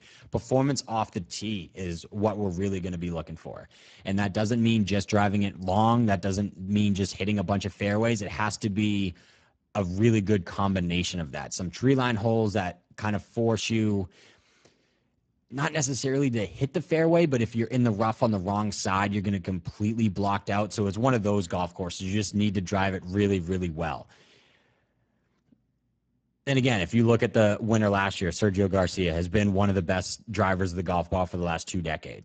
Performance off the tee is what we're really going to be looking for. And that doesn't mean just driving it long. That doesn't mean just hitting a bunch of fairways. It has to be a really good combination of that. Some tree line holes that kind of force you. Not necessarily to hit the fairway, but if you're in the rough on the wrong side, you're going to completely blocked out. So it's one of those golf courses you just need to drive it really, really well. And again, if you look at the winner last year, Sergio Garcia has been one of the best drivers of the golf ball for the last two